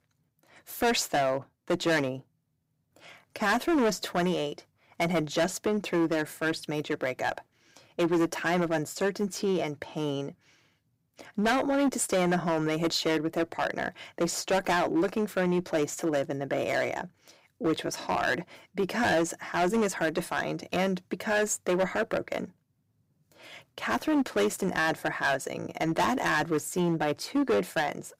first though the journey catherine was twenty eight and had just been through their first major breakup it was a time of uncertainty and pain not wanting to stay in the home they had shared with their partner they struck out looking for a new place to live in the bay area. Which was hard because housing is hard to find and because they were heartbroken. Catherine placed an ad for housing, and that ad was seen by two good friends,